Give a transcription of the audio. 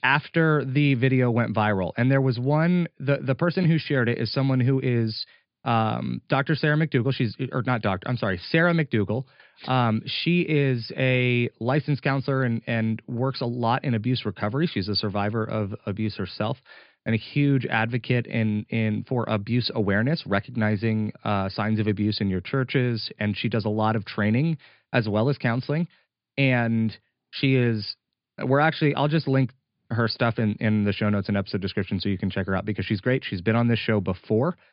after the video went viral, and there was one the, the person who shared it is someone who is um, Dr. Sarah McDougal. She's or not Dr. Doc- I'm sorry, Sarah McDougal. Um, she is a licensed counselor and and works a lot in abuse recovery. She's a survivor of abuse herself. And a huge advocate in in for abuse awareness, recognizing uh, signs of abuse in your churches. And she does a lot of training as well as counseling. And she is we're actually, I'll just link her stuff in, in the show notes and episode description so you can check her out because she's great. She's been on this show before.